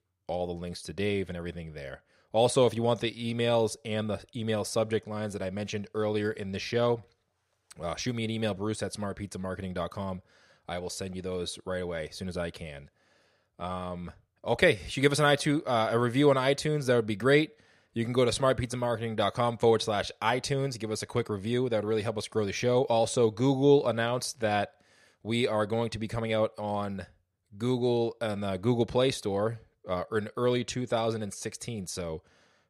all the links to Dave and everything there also if you want the emails and the email subject lines that i mentioned earlier in the show uh, shoot me an email bruce at smartpizzamarketing.com i will send you those right away as soon as i can um, okay if you give us an iTunes, uh, a review on itunes that would be great you can go to smartpizzamarketing.com forward slash itunes give us a quick review that would really help us grow the show also google announced that we are going to be coming out on google and the google play store uh, in early 2016 so